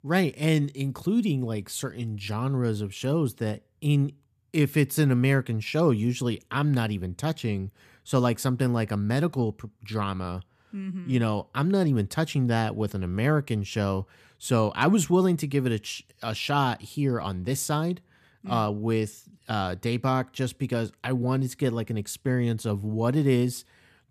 right and including like certain genres of shows that in if it's an american show usually i'm not even touching so like something like a medical pr- drama Mm-hmm. you know i'm not even touching that with an american show so i was willing to give it a, ch- a shot here on this side uh, mm-hmm. with uh, daybach just because i wanted to get like an experience of what it is